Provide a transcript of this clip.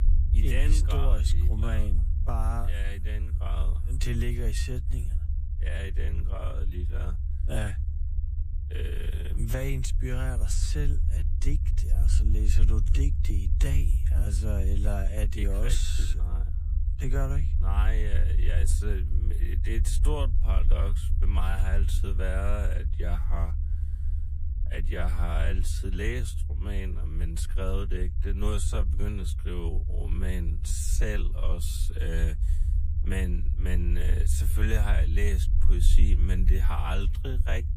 I den en den historisk i roman, grad. bare ja, i den grad. det ligger i sætningerne. Ja, i den grad lige der. Ja. Øh, Hvad inspirerer dig selv af digte? Altså, læser du digte i dag? Altså, eller er det, ikke også... nej. Det gør du ikke? Nej, ja, altså, det er et stort paradoks for mig det har altid været, at jeg har at jeg har altid læst romaner, men skrevet digte. Nu er jeg så begyndt at skrive romaner selv også, øh, men, men selvfølgelig har jeg læst poesi, men det har aldrig